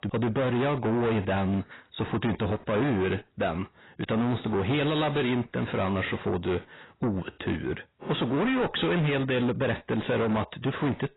om du börjar gå i den så får du inte hoppa ur den. Utan du måste gå hela labyrinten för annars så får du otur. Och så går det ju också en hel del berättelser om att du får inte